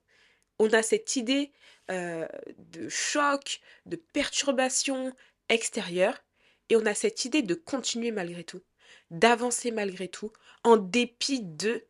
On a cette idée euh, de choc, de perturbation extérieure et on a cette idée de continuer malgré tout, d'avancer malgré tout, en dépit de...